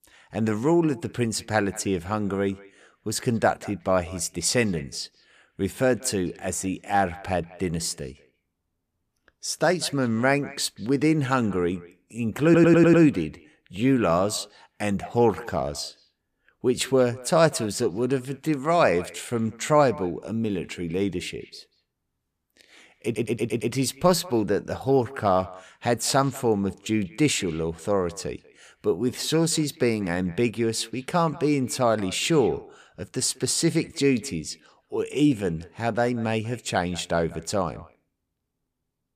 And the rule of the Principality of Hungary was conducted by his descendants, referred to as the Arpad dynasty. Statesmen ranks within Hungary included Julas and Horkars. Which were titles that would have derived from tribal and military leaderships. It is possible that the Horkar had some form of judicial authority, but with sources being ambiguous, we can't be entirely sure of the specific duties or even how they may have changed over time